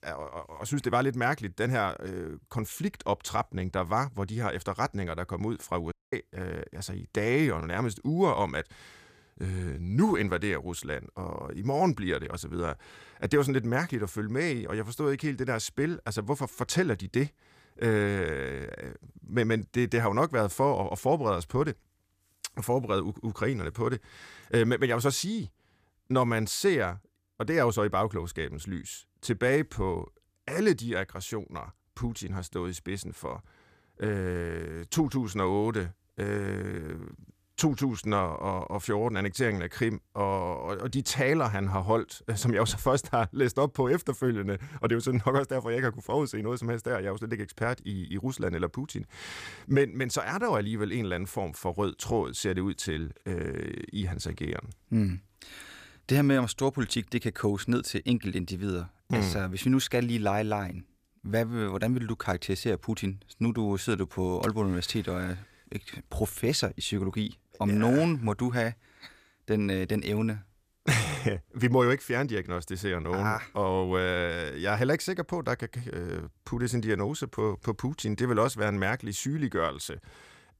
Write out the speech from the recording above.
Og synes, det var lidt mærkeligt, den her konfliktoptrapning, der var, hvor de her efterretninger, der kommer ud fra USA, altså i dage og nærmest uger, om at nu invaderer Rusland, og i morgen bliver det, osv. At det var sådan lidt mærkeligt at følge med i, og jeg forstod ikke helt det der spil. Altså, hvorfor fortæller de det? Men det har jo nok været for at forberede os på det, og forberede ukrainerne på det. Men jeg vil så sige, når man ser, og det er jo så i bagklogskabens lys, tilbage på alle de aggressioner, Putin har stået i spidsen for, øh, 2008, øh, 2014, annekteringen af Krim, og, og, og de taler, han har holdt, som jeg jo så først har læst op på efterfølgende, og det er jo sådan nok også derfor, jeg ikke har kunnet forudse noget som helst der, jeg er jo slet ikke ekspert i, i Rusland eller Putin, men, men så er der jo alligevel en eller anden form for rød tråd, ser det ud til, øh, i hans agerende. Hmm. Det her med om storpolitik, det kan koges ned til enkelt individer. Mm. Altså, hvis vi nu skal lige lege lejen, hvordan vil du karakterisere Putin? Så nu du, sidder du på Aalborg Universitet og er professor i psykologi. Om yeah. nogen må du have den, den evne? vi må jo ikke ser nogen. Aha. Og øh, jeg er heller ikke sikker på, at der kan puttes sin diagnose på, på Putin. Det vil også være en mærkelig sygeliggørelse